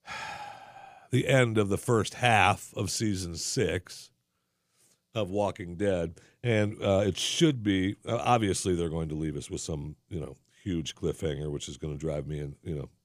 the end of the first half of season six of Walking Dead, and uh, it should be uh, obviously they're going to leave us with some you know huge cliffhanger, which is going to drive me and you know